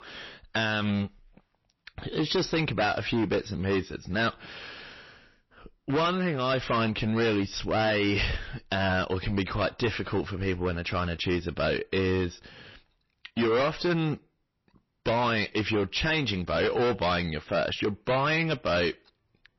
Let's um, just think about a few bits and pieces. Now, one thing I find can really sway uh, or can be quite difficult for people when they're trying to choose a boat is you're often buying if you're changing boat or buying your first you're buying a boat